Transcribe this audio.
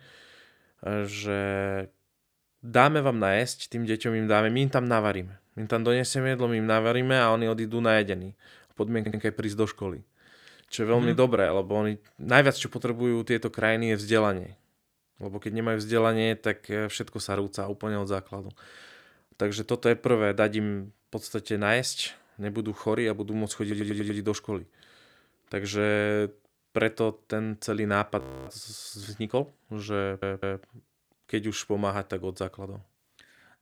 že dáme vám nájsť, tým deťom im dáme, my im tam navaríme. My im tam donesieme jedlo, my im navaríme a oni odídu na jedenie. Podmienka je prísť do školy. Čo je veľmi mm. dobré, lebo oni najviac čo potrebujú tieto krajiny je vzdelanie. Lebo keď nemajú vzdelanie, tak všetko sa rúca úplne od základu. Takže toto je prvé, dať im v podstate nájsť, nebudú chorí a budú môcť chodiť do školy. Takže preto ten celý nápad z- z- vznikol, že keď už pomáhať tak od základov.